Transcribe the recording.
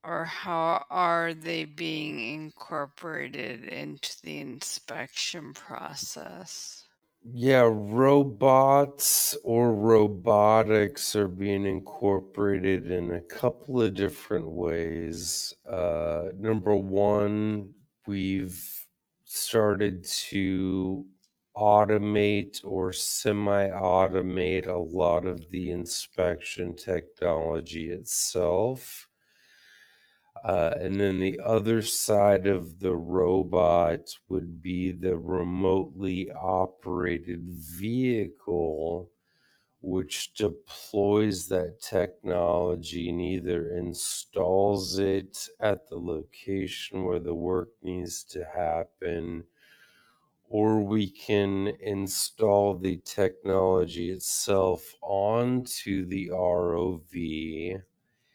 or how are they being incorporated into the inspection process? Yeah, robots or robotics are being incorporated in a couple of different ways. Uh, number one, we've Started to automate or semi automate a lot of the inspection technology itself. Uh, and then the other side of the robot would be the remotely operated vehicle, which deploys that technology and either installs it at the location where the work needs to happen, or we can install the technology itself onto the ROV.